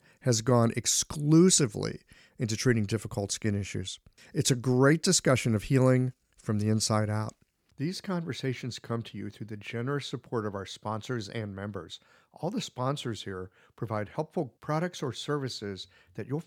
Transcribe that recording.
has gone exclusively into treating difficult skin issues. It's a great discussion of healing from the inside out. These conversations come to you through the generous support of our sponsors and members. All the sponsors here provide helpful products or services that you'll